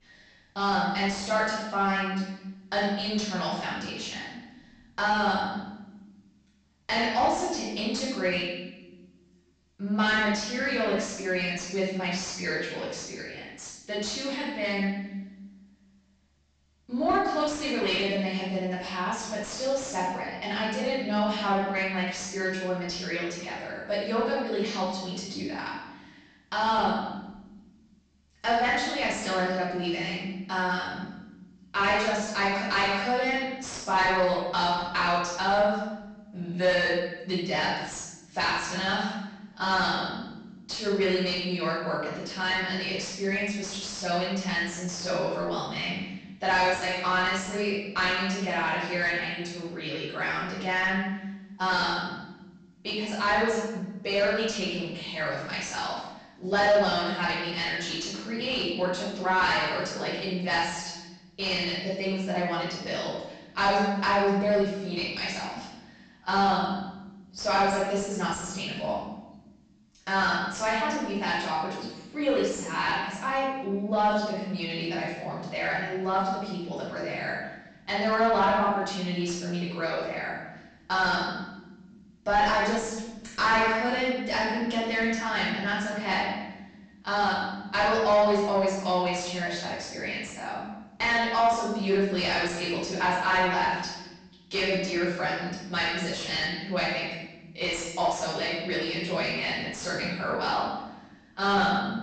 um, and start to find an internal foundation. Um, and also to integrate my material experience with my spiritual experience the two had been more closely related than they had been in the past but still separate and i didn't know how to bring like spiritual and material together but yoga really helped me to do that um, eventually i still ended up leaving um, i just I, I couldn't spiral up out of the the depths fast enough um, to really make New York work at the time. and the experience was just so intense and so overwhelming that I was like, honestly, I need to get out of here and I need to really ground again. Um, because I was barely taking care of myself, let alone having the energy to create or to thrive or to like invest in the things that I wanted to build. I was I was barely feeding myself. Um so I was like this is not sustainable. Um so I had to leave that job which was really sad cuz I loved the community that I formed there and I loved the people that were there and there were a lot of opportunities for me to grow there. Um but I just I couldn't I couldn't get there in time and that's okay. Um uh, I will always always always cherish that experience though. And also beautifully I was able to as I left give a dear friend my position who I think is also like really enjoying it and it's serving her well. Um